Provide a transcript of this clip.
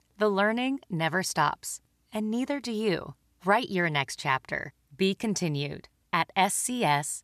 the learning never stops and neither do you write your next chapter be continued at